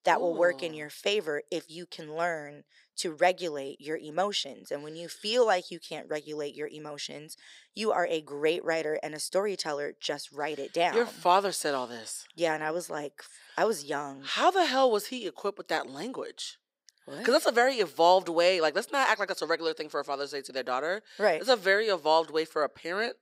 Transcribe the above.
that Ooh. will work in your favor if you can learn to regulate your emotions. And when you feel like you can't regulate your emotions, you are a great writer and a storyteller. Just write it down. Your father said all this. Yeah, and I was like, I was young. How the hell was he equipped with that language? because that's a very evolved way like let's not act like that's a regular thing for a father to say to their daughter right it's a very evolved way for a parent